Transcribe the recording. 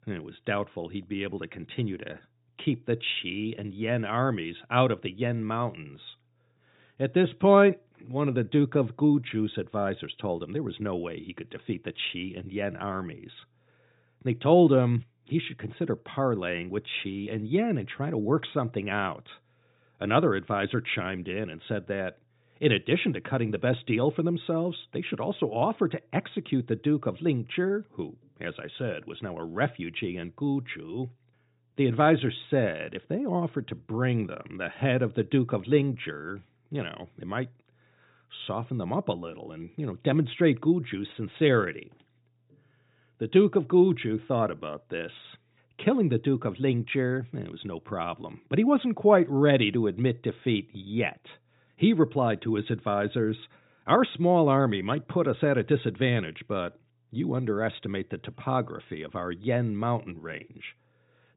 it was doubtful he'd be able to continue to keep the Qi and Yen armies out of the Yen Mountains. At this point, one of the Duke of Guju's advisors told him there was no way he could defeat the Qi and Yen armies. They told him he should consider parlaying with Qi and Yen and try to work something out. Another advisor chimed in and said that in addition to cutting the best deal for themselves, they should also offer to execute the Duke of Ling who, as I said, was now a refugee in Guju. The advisor said if they offered to bring them the head of the Duke of Lingjur, you know, they might soften them up a little and, you know, demonstrate Guju's sincerity. The Duke of Guju thought about this. Killing the Duke of Lingjir, it was no problem, but he wasn't quite ready to admit defeat yet. He replied to his advisors, Our small army might put us at a disadvantage, but you underestimate the topography of our Yen mountain range.